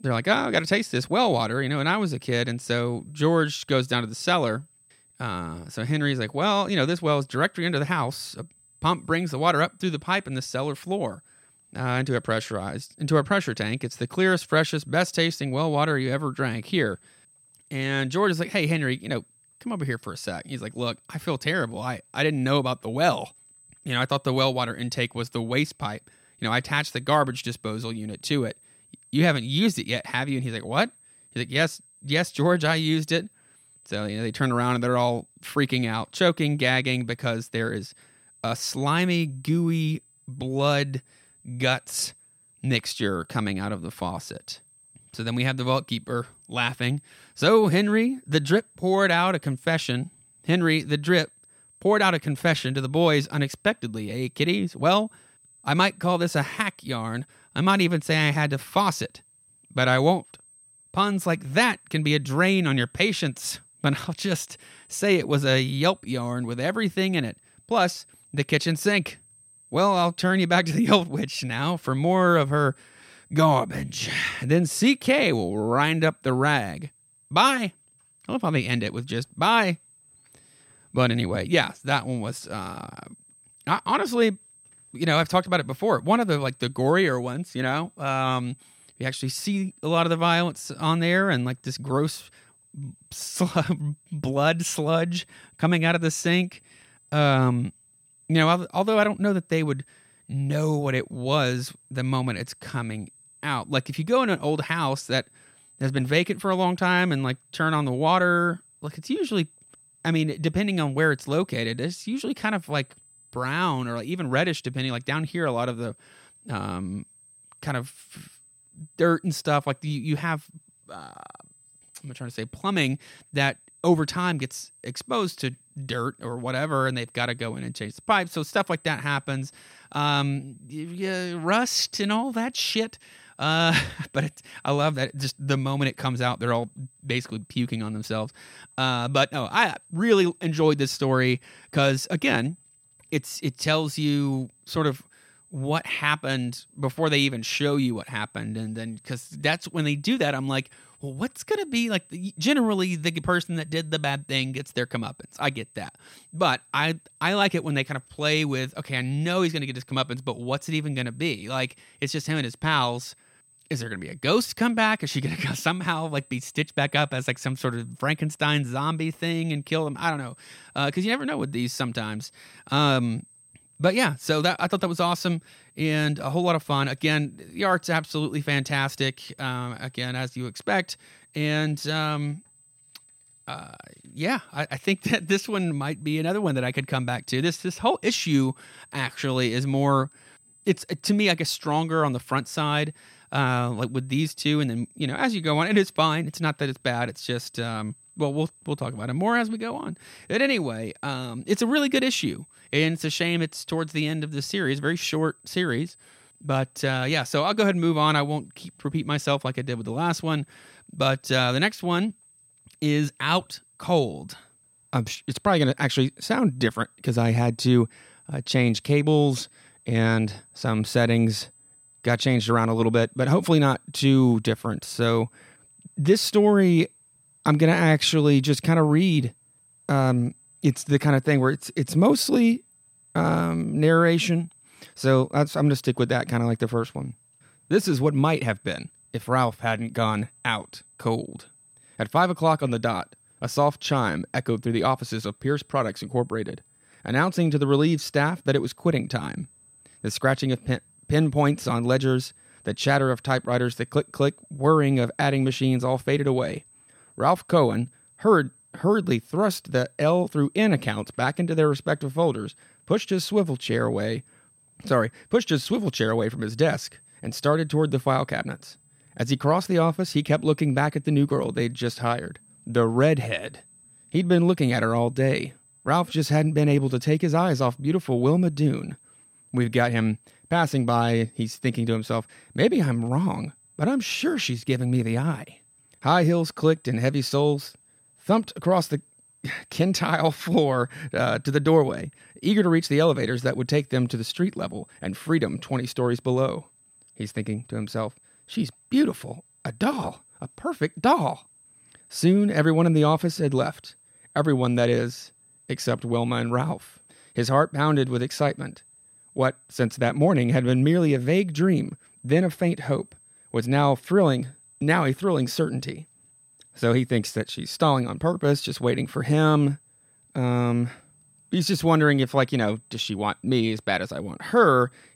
like oh i got to taste this well water you know and i was a kid and so george goes down to the cellar uh so Henry's like, Well, you know, this well is directly under the house. A pump brings the water up through the pipe in the cellar floor uh into a pressurized, into a pressure tank. It's the clearest, freshest, best tasting well water you ever drank here. And George is like, Hey Henry, you know, come over here for a sec. He's like, Look, I feel terrible. I, I didn't know about the well. You know, I thought the well water intake was the waste pipe. You know, I attached the garbage disposal unit to it. You haven't used it yet, have you? And he's like, What? He's like, Yes, yes, George, I used it. So, you know, they turn around and they're all freaking out, choking, gagging because there is a slimy, gooey blood guts mixture coming out of the faucet. So then we have the vault keeper laughing. So, Henry, the drip poured out a confession. Henry, the drip poured out a confession to the boys unexpectedly. Hey, kiddies. Well, I might call this a hack yarn. I might even say I had to faucet, but I won't. Puns like that can be a drain on your patience but i'll just say it was a yelp yarn with everything in it plus the kitchen sink well i'll turn you back to the old witch now for more of her garbage and then ck will wind up the rag bye i'll probably end it with just bye but anyway yes yeah, that one was uh, I honestly you know i've talked about it before one of the like the gorier ones you know um you actually see a lot of the violence on there and like this gross Sl- blood sludge coming out of the sink. Um, you know, although I don't know that they would know what it was the moment it's coming out. Like, if you go in an old house that has been vacant for a long time and like turn on the water, like, it's usually, I mean, depending on where it's located, it's usually kind of like brown or like even reddish, depending. Like, down here, a lot of the, um, kind of dirt and stuff, like, you, you have, uh, I'm trying to say plumbing that over time gets exposed to dirt or whatever, and they've got to go in and chase the pipe. So stuff like that happens, um, yeah, rust and all that shit. Uh, but it's, I love that just the moment it comes out, they're all basically puking on themselves. Uh, but no, I really enjoyed this story because again, it's it tells you sort of what happened before they even show you what happened, and then because that's when they do that, I'm like. Well, what's gonna be like the, generally the person that did the bad thing gets their comeuppance i get that but i i like it when they kind of play with okay i know he's gonna get his comeuppance but what's it even gonna be like it's just him and his pals is there gonna be a ghost comeback is she gonna somehow like be stitched back up as like some sort of frankenstein zombie thing and kill them i don't know uh because you never know with these sometimes um but yeah, so that I thought that was awesome and a whole lot of fun. Again, the art's absolutely fantastic. Um, again, as you expect, and um, uh, yeah, I, I think that this one might be another one that I could come back to. This this whole issue actually is more. It's to me, I guess, stronger on the front side, uh, like with these two, and then you know, as you go on, it is fine. It's not that it's bad. It's just. Um, well, we'll we'll talk about it more as we go on. But anyway, um, it's a really good issue, and it's a shame it's towards the end of the series, very short series. But uh, yeah, so I'll go ahead and move on. I won't keep repeat myself like I did with the last one. But uh, the next one is out cold. Sh- it's probably going to actually sound different because I had to uh, change cables and some settings got changed around a little bit, but hopefully not too different. So this story. I'm going to actually just kind of read. Um, it's the kind of thing where it's it's mostly um, narration. So that's, I'm going to stick with that, kind of like the first one. This is what might have been if Ralph hadn't gone out cold. At five o'clock on the dot, a soft chime echoed through the offices of Pierce Products Incorporated, announcing to the relieved staff that it was quitting time. The scratching of pin, pinpoints on ledgers, the chatter of typewriters, the click, click, whirring of adding machines all faded away. Ralph Cohen hurriedly heard, thrust the L through N accounts back into their respective folders, pushed his swivel chair away—sorry, pushed his swivel chair away from his desk—and started toward the file cabinets. As he crossed the office, he kept looking back at the new girl they'd just hired, the redhead. He'd been looking at her all day. Ralph just hadn't been able to take his eyes off beautiful Wilma Doone. We've got him passing by. He's thinking to himself, "Maybe I'm wrong, but I'm sure she's giving me the eye." High heels clicked and heavy soles thumped across the kentile floor uh, to the doorway, eager to reach the elevators that would take them to the street level and freedom twenty stories below. He's thinking to himself, "She's beautiful, a doll, a perfect doll." Soon, everyone in the office had left, everyone that is, except Wilma and Ralph. His heart pounded with excitement. What, since that morning, had been merely a vague dream, then a faint hope, was now thrilling. Now, a thrilling certainty. So he thinks that she's stalling on purpose, just waiting for him. Um, he's just wondering if, like, you know, does she want me as bad as I want her?